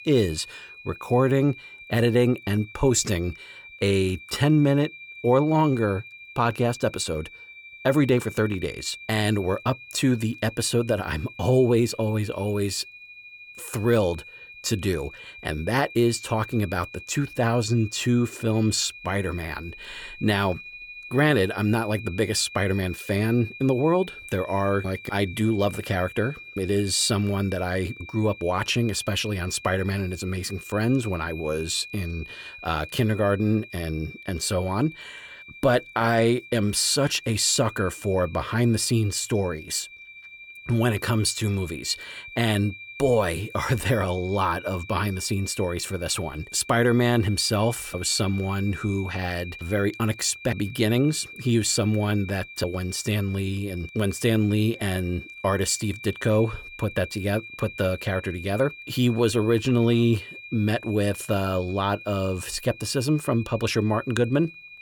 is recording editing and posting a 10 minute or longer podcast episode every day for 30 days and we're up to the episode that i'm always always always thrilled to do, and that is talking about the 2002 film Spider-Man. Now, granted, I'm not like the biggest Spider-Man fan in the world. There are like I do love the character. It is someone that I grew up watching, especially on Spider-Man and his amazing friends, when I was in uh, kindergarten and and so on. But I am such a sucker for behind-the-scenes stories when it comes to movies, and. Boy, are there a lot of behind the scenes stories for this one. Spider Man himself was someone who had very unexpected beginnings. He was someone that uh, when, Stan and, when Stan Lee and artist Steve Ditko put, that together, put the character together, he was originally met with a lot of skepticism from publisher Martin Goodman